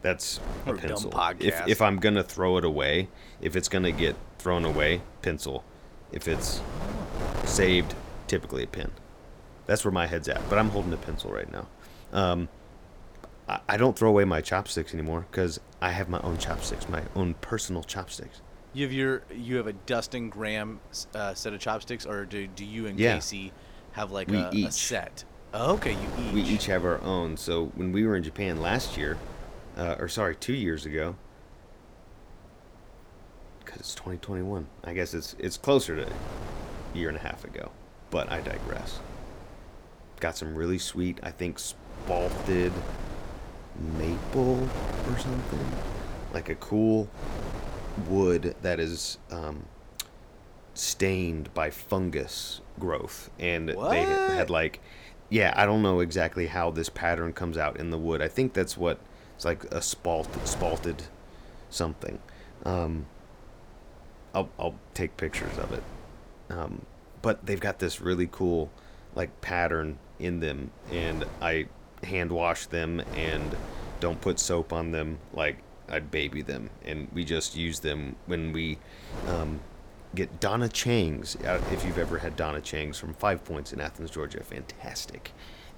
that's a pencil or a dumb if, if I'm going to throw it away, if it's going to get thrown away, pencil. If it's oh. saved, typically a pen. That's where my head's at. But I'm holding a pencil right now. Um, I, I don't throw away my chopsticks anymore because I have my own chopsticks, my own personal chopsticks. You have your, you have a Dustin Graham uh, set of chopsticks, or do, do you and yeah. Casey have like we a, each. a set? Oh, okay, you each. We each have our own. So when we were in Japan last year, uh, or, sorry, two years ago. Because it's 2021. I guess it's it's closer to a year and a half ago. But I digress. Got some really sweet, I think, spalted maple or something. Like a cool wood that is um, stained by fungus growth. And what? they had, like, yeah, I don't know exactly how this pattern comes out in the wood. I think that's what. It's like a spalt- spalted something. Um, I'll, I'll take pictures of it. Um, but they've got this really cool like pattern in them, and I hand wash them and don't put soap on them. Like I baby them, and we just use them when we um, get Donna Chang's. If you've ever had Donna Chang's from Five Points in Athens, Georgia, fantastic